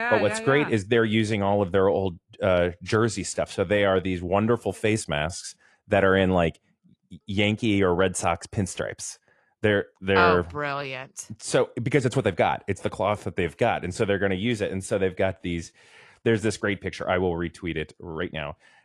but what's yeah, great yeah. is they're using all of their old uh jersey stuff so they are these wonderful face masks that are in like yankee or red sox pinstripes they're they're oh, brilliant so because it's what they've got it's the cloth that they've got and so they're going to use it and so they've got these there's this great picture i will retweet it right now